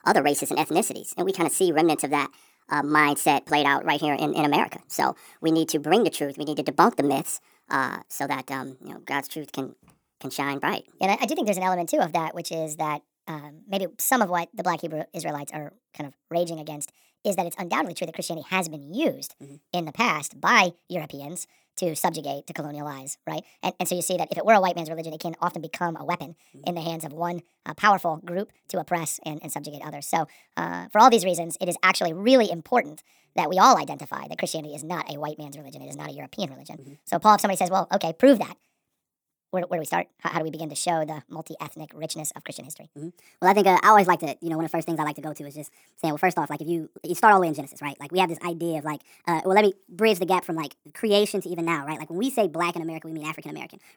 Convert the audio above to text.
other races and ethnicities and we kind of see remnants of that uh, mindset played out right here in, in america so we need to bring the truth we need to debunk the myths uh, so that um, you know God's truth can can shine bright, and I, I do think there's an element too of that, which is that um, maybe some of what the Black Hebrew Israelites are kind of raging against is that it's undoubtedly true that Christianity has been used mm-hmm. in the past by Europeans to subjugate, to colonialize, right? And and so you see that if it were a white man's religion, it can often become a weapon mm-hmm. in the hands of one. A powerful group to oppress and, and subjugate others. So, uh, for all these reasons, it is actually really important that we all identify that Christianity is not a white man's religion. It is not a European religion. Mm-hmm. So, Paul, if somebody says, "Well, okay, prove that," where where do we start? How, how do we begin to show the multi ethnic richness of Christian history? Mm-hmm. Well, I think uh, I always like to, you know, one of the first things I like to go to is just saying well first off like if you you start all the way in genesis right like we have this idea of like uh well let me bridge the gap from like creation to even now right like when we say black in america we mean african american